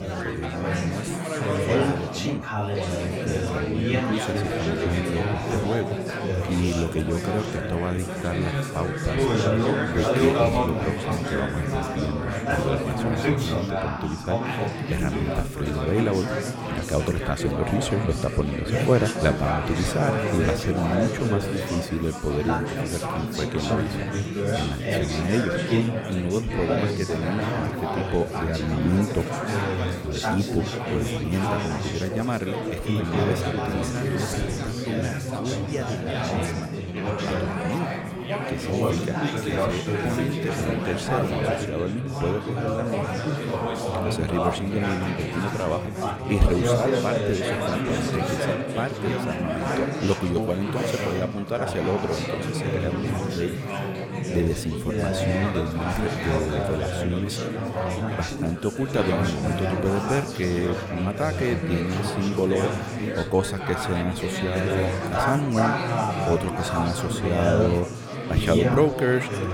O sea que no, no es fuera de lo común. Con Crimea y con Rusia sí estamos viendo este juego. Y lo que yo creo es que esto va a dictar las pautas de qué es lo próximo que vamos a estar viendo. Donde las naciones simplemente pueden utilizar herramientas freely available. Ya que otro está haciendo research, lo está poniéndose afuera. Las van a utilizar y va a ser mucho más difícil el poder identificar quién fue quien lo hizo en adición a ello. Uno de los problemas que tenemos con este tipo de armamento o de equipo o de herramienta, como tú quieras llamarle, es que con una vez utilizada, tú le estás dando una copia de la misma a tu oponente. ¿Qué significa? Que ese oponente o un tercero, un asociado del mismo, puede coger la misma, hacer reverse engineering, ver cómo trabaja y reusar parte de esos componentes, utilizar parte de ese armamento, lo cuyo cual entonces puede apuntar hacia el otro. Entonces se crea una red de desinformación de no re, de relaciones bastante ocultas donde de momento tú puedes ver que un ataque tiene símbolos o cosas que se han asociado a Sandworm otros que se han asociado a Shadow Brokers